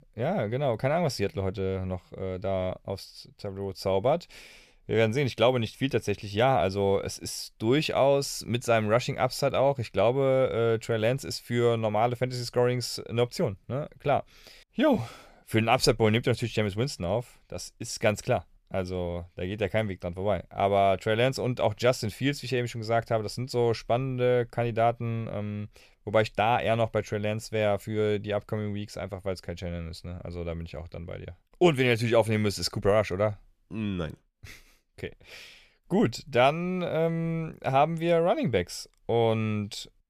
ja genau, keine Ahnung, was Seattle heute noch äh, da aufs Tableau zaubert. Wir werden sehen, ich glaube nicht viel tatsächlich, ja, also es ist durchaus mit seinem Rushing Upside auch, ich glaube äh, Trey Lance ist für normale Fantasy-Scorings eine Option, ne? klar. Jo, für den Upside-Boy nimmt natürlich James Winston auf, das ist ganz klar. Also, da geht ja kein Weg dran vorbei. Aber Trey Lance und auch Justin Fields, wie ich ja eben schon gesagt habe, das sind so spannende Kandidaten. Ähm, wobei ich da eher noch bei Trey Lance wäre für die upcoming Weeks, einfach weil es kein Channel ist. Ne? Also, da bin ich auch dann bei dir. Und wenn ihr natürlich aufnehmen müsst, ist Cooper Rush, oder? Nein. Okay. Gut, dann ähm, haben wir Running Backs. Und